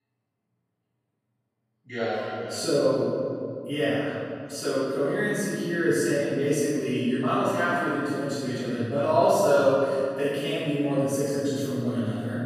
Yeah, I like that. So, yeah so coherency here is saying basically your models have to within two inches of each other but also they can't be more than six inches from one another